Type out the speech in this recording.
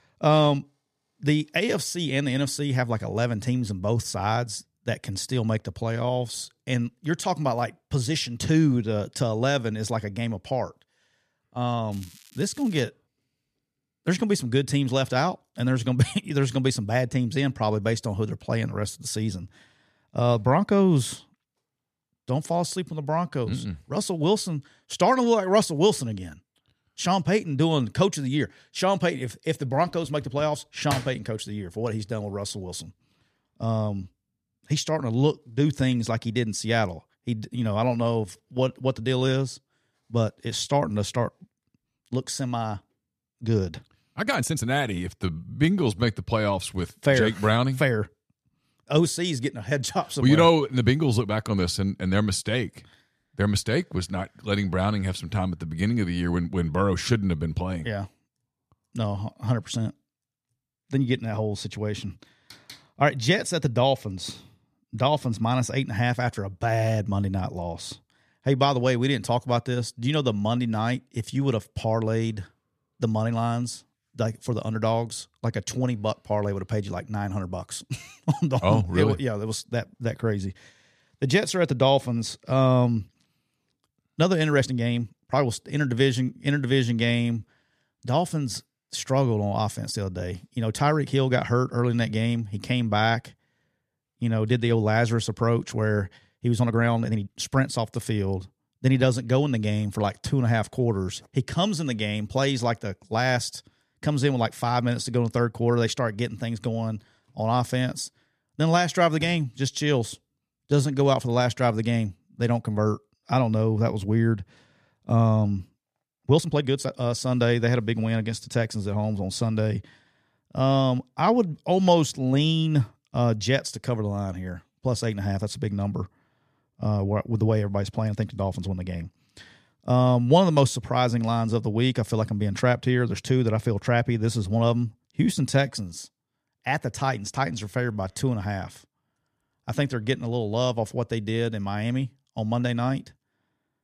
Um the AFC and the NFC have like eleven teams on both sides that can still make the playoffs. And you're talking about like position two to to eleven is like a game apart. Um this is gonna get there's going to be some good teams left out, and there's going to be there's going to be some bad teams in probably based on who they're playing the rest of the season. Uh, Broncos, don't fall asleep on the Broncos. Mm-mm. Russell Wilson starting to look like Russell Wilson again. Sean Payton doing coach of the year. Sean Payton, if, if the Broncos make the playoffs, Sean Payton coach of the year for what he's done with Russell Wilson. Um, he's starting to look do things like he did in Seattle. He, you know, I don't know if, what what the deal is, but it's starting to start look semi good. I got in Cincinnati. If the Bengals make the playoffs with fair. Jake Browning, fair. OC is getting a head chop. Somewhere. Well, you know, and the Bengals look back on this and, and their mistake. Their mistake was not letting Browning have some time at the beginning of the year when, when Burrow shouldn't have been playing. Yeah. No, 100%. Then you get in that whole situation. All right. Jets at the Dolphins. Dolphins minus eight and a half after a bad Monday night loss. Hey, by the way, we didn't talk about this. Do you know the Monday night, if you would have parlayed the money lines? Like for the underdogs, like a twenty buck parlay would have paid you like nine hundred bucks. On oh, really? It was, yeah, it was that that crazy. The Jets are at the Dolphins. Um, another interesting game, probably was interdivision interdivision game. Dolphins struggled on offense the other day. You know, Tyreek Hill got hurt early in that game. He came back. You know, did the old Lazarus approach where he was on the ground and then he sprints off the field. Then he doesn't go in the game for like two and a half quarters. He comes in the game, plays like the last, comes in with like five minutes to go in the third quarter. They start getting things going on offense. Then, the last drive of the game, just chills. Doesn't go out for the last drive of the game. They don't convert. I don't know. That was weird. Um, Wilson played good uh, Sunday. They had a big win against the Texans at home on Sunday. Um, I would almost lean uh, Jets to cover the line here, plus eight and a half. That's a big number. Uh, with the way everybody's playing, I think the Dolphins win the game. Um, one of the most surprising lines of the week. I feel like I'm being trapped here. There's two that I feel trappy. This is one of them. Houston Texans at the Titans. Titans are favored by two and a half. I think they're getting a little love off what they did in Miami on Monday night.